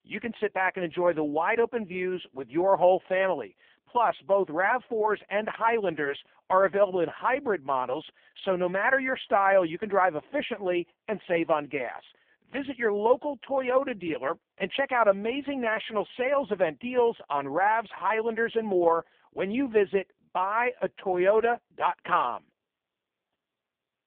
You can sit back and enjoy the wide open views with your whole family. Plus, both RAV4s and Highlanders are available in hybrid models, so no matter your style, you can drive efficiently and save on gas. Visit your local Toyota dealer and check out amazing national sales event deals on RAVs, Highlanders, and more when you visit buyatoyota.com.